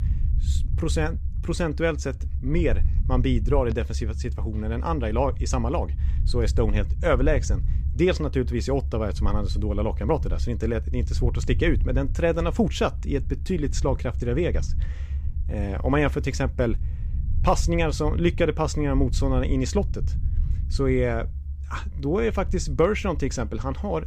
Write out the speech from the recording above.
procentuellt sett mer man bidrar i defensiva situationer än andra i, lag, i samma lag så är Stone helt överlägsen. Dels naturligtvis i Ottawa som han hade så dåliga lagkamrater där så det är, inte, det är inte svårt att sticka ut men den trädden har fortsatt i ett betydligt slagkraftigare Vegas. Om man jämför till exempel passningar som, lyckade passningar mot sådana in i slottet så är då är faktiskt Burson till exempel, han, har,